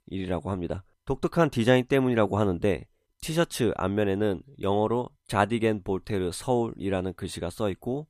일이라고 합니다. 독특한 디자인 때문이라고 하는데, 티셔츠 앞면에는 영어로 자디겐 볼테르 서울이라는 글씨가 써 있고,